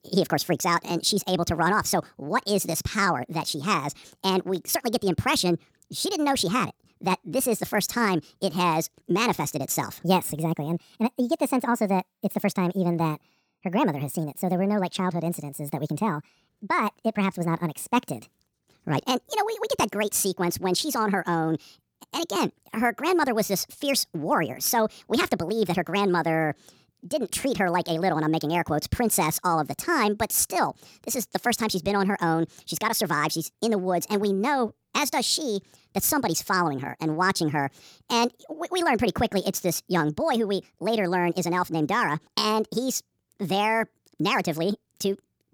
he, of course, freaks out, and she's able to run off. So what is this power that she has? And we certainly get the impression she didn't know she had it that this is the first time it has manifested itself yes exactly and and you get the sense also that it's the first time even that her grandmother has seen it so there were no like childhood incidences that we can tell but it perhaps was not unexpected right and you know we we get that great sequence when she's on her own and again her grandmother was this fierce warrior. So we have to believe that her grandmother didn't treat her like a little, and I'm making air quotes, princess all of the time. But still, this is the first time she's been on her own. She's got to survive. She's in the woods. And we know, as does she, that somebody's following her and watching her. And we learn pretty quickly it's this young boy who we later learn is an elf named Dara. And he's there narratively to